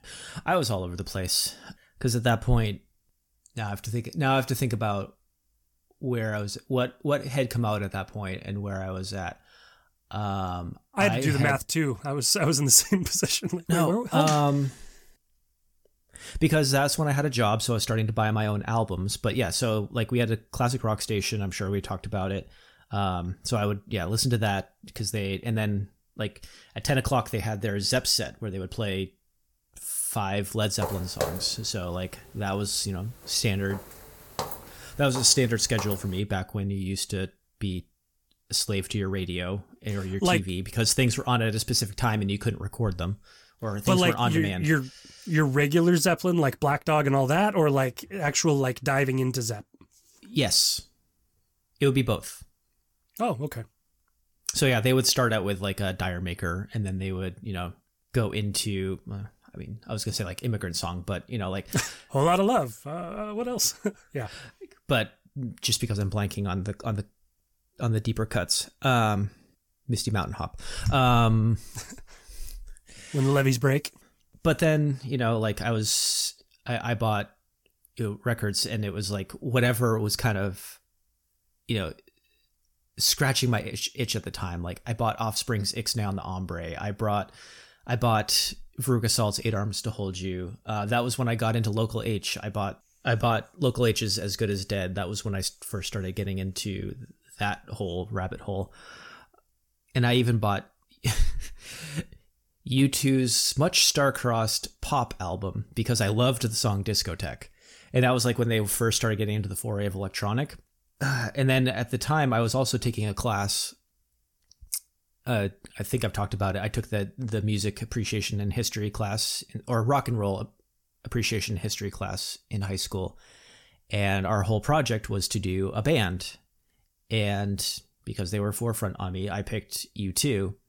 I was all over the place because at that point, now I have to think. Now I have to think about where i was what what had come out at that point and where i was at um i had to I do the had, math too i was i was in the same position like no, um because that's when i had a job so i was starting to buy my own albums but yeah so like we had a classic rock station i'm sure we talked about it um so i would yeah listen to that because they and then like at 10 o'clock they had their zep set where they would play five led zeppelin songs so like that was you know standard That was a standard schedule for me back when you used to be a slave to your radio or your TV because things were on at a specific time and you couldn't record them. Or things were on demand. Your your regular Zeppelin like Black Dog and all that, or like actual like diving into Zeppelin. Yes, it would be both. Oh, okay. So yeah, they would start out with like a Dire Maker, and then they would you know go into. i mean i was going to say like immigrant song but you know like a whole lot of love uh, what else yeah but just because i'm blanking on the on the on the deeper cuts um, misty mountain hop um when the levees break but then you know like i was i, I bought you know, records and it was like whatever was kind of you know scratching my itch, itch at the time like i bought offsprings X now on the ombre i brought i bought Veruca salts eight arms to hold you uh, that was when i got into local h i bought i bought local h as good as dead that was when i first started getting into that whole rabbit hole and i even bought u2's much star-crossed pop album because i loved the song discotheque and that was like when they first started getting into the foray of electronic and then at the time i was also taking a class uh, I think I've talked about it. I took the, the music appreciation and history class in, or rock and roll appreciation history class in high school. And our whole project was to do a band. And because they were forefront on me, I picked U2.